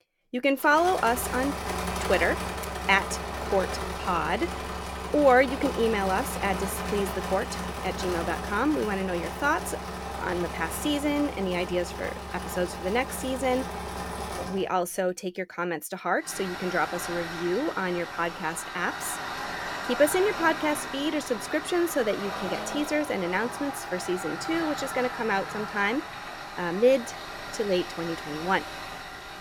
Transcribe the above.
You can follow us on Twitter at Court Pod, or you can email us at Displeasethecourt at gmail.com. We want to know your thoughts on the past season, any ideas for episodes for the next season. We also take your comments to heart so you can drop us a review on your podcast apps. Keep us in your podcast feed or subscription so that you can get teasers and announcements for season two, which is going to come out sometime uh, mid to late 2021.